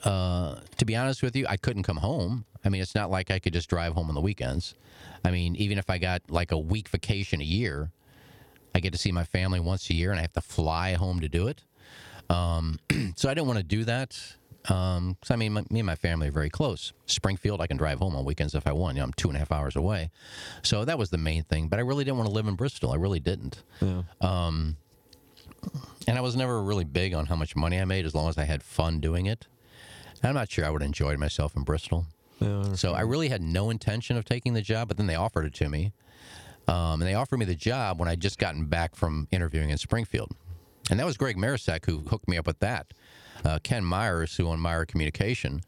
uh, to be honest with you, I couldn't come home. I mean, it's not like I could just drive home on the weekends. I mean, even if I got like a week vacation a year, I get to see my family once a year, and I have to fly home to do it. Um, so I didn't want to do that. Because um, I mean, my, me and my family are very close. Springfield, I can drive home on weekends if I want. You know, I'm two and a half hours away. So that was the main thing. But I really didn't want to live in Bristol. I really didn't. Yeah. Um, and I was never really big on how much money I made as long as I had fun doing it. And I'm not sure I would enjoy myself in Bristol. Yeah. So I really had no intention of taking the job, but then they offered it to me. Um, and they offered me the job when I'd just gotten back from interviewing in Springfield. And that was Greg Marisak who hooked me up with that. Uh, Ken Myers, who owned Meyer Communication,